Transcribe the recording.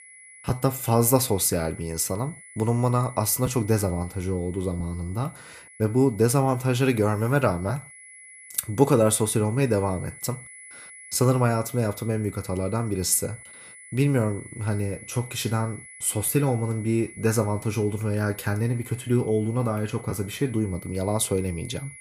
Hatta fazla sosyal bir insanım. Bunun bana aslında çok dezavantajı olduğu zamanında. Ve bu dezavantajları görmeme rağmen... ...bu kadar sosyal olmaya devam ettim. Sanırım hayatımda yaptığım en büyük hatalardan birisi. Bilmiyorum hani çok kişiden... ...sosyal olmanın bir dezavantajı olduğunu veya... ...kendilerinin bir kötülüğü olduğuna dair çok fazla bir şey duymadım. Yalan söylemeyeceğim.